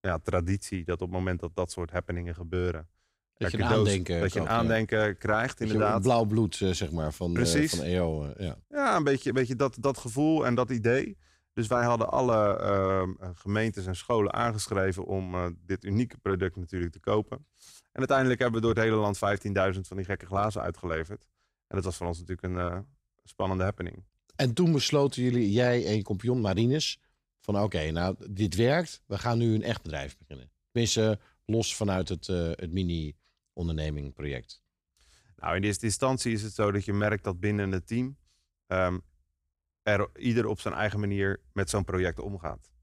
ja, traditie dat op het moment dat dat soort happeningen gebeuren. dat, je, cadeaus, een dat koop, je een aandenken ja. krijgt dat inderdaad het blauw bloed, zeg maar. Van, Precies. Van AO, ja. ja, een beetje, een beetje dat, dat gevoel en dat idee. Dus wij hadden alle uh, gemeentes en scholen aangeschreven. om uh, dit unieke product natuurlijk te kopen. En uiteindelijk hebben we door het hele land 15.000 van die gekke glazen uitgeleverd. En dat was voor ons natuurlijk een uh, spannende happening. En toen besloten jullie, jij en je compagnon Marinus, van oké, okay, nou dit werkt. We gaan nu een echt bedrijf beginnen. Tenminste, los vanuit het, uh, het mini onderneming project. Nou, in eerste instantie is het zo dat je merkt dat binnen het team, um, er ieder op zijn eigen manier met zo'n project omgaat.